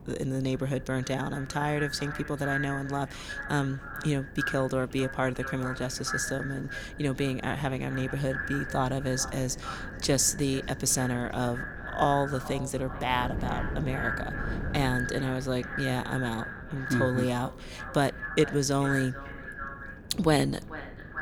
uh in the neighborhood burn down i'm tired of seeing people that i know and love um you know be killed or be a part of the criminal justice system and you know being uh, having our neighborhood be thought of as as just the epicenter of all the things that are bad about america and and i was like yeah i'm out i'm totally mm-hmm. out but it was only when